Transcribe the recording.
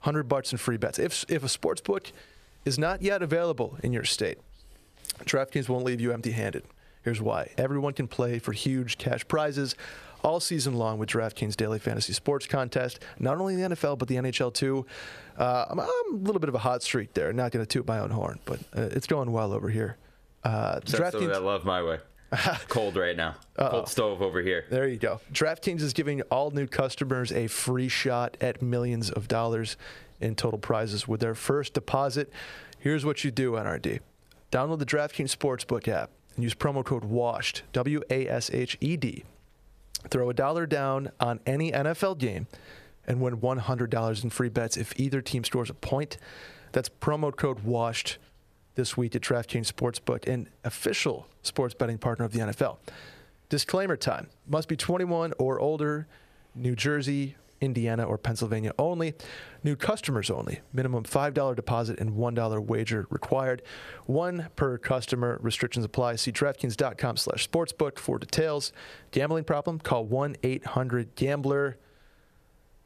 bucks in free bets if, if a sports book is not yet available in your state draftkings won't leave you empty-handed here's why everyone can play for huge cash prizes all season long with draftkings daily fantasy sports contest not only in the nfl but the nhl too uh, I'm, I'm a little bit of a hot streak there. I'm not going to toot my own horn, but uh, it's going well over here. Uh, Draft so I teams- love my way. It's cold right now. cold stove over here. There you go. DraftKings is giving all new customers a free shot at millions of dollars in total prizes with their first deposit. Here's what you do, NRD. Download the DraftKings Sportsbook app and use promo code Washed W A S H E D. Throw a dollar down on any NFL game and win $100 in free bets if either team scores a point. That's promo code washed this week at DraftKings Sportsbook, an official sports betting partner of the NFL. Disclaimer time. Must be 21 or older, New Jersey, Indiana or Pennsylvania only, new customers only. Minimum $5 deposit and $1 wager required. One per customer. Restrictions apply. See draftkings.com/sportsbook for details. Gambling problem? Call 1-800-GAMBLER.